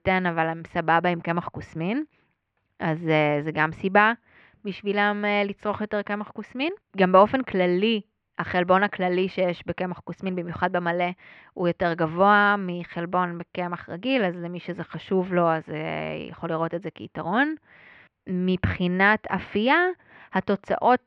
אבל הם סבבה עם קמח כוסמין, אז uh, זה גם סיבה בשבילם uh, לצרוך יותר קמח כוסמין. גם באופן כללי, החלבון הכללי שיש בקמח כוסמין, במיוחד במלא, הוא יותר גבוה מחלבון בקמח רגיל, אז למי שזה חשוב לו, אז uh, יכול לראות את זה כיתרון. מבחינת אפייה, התוצאות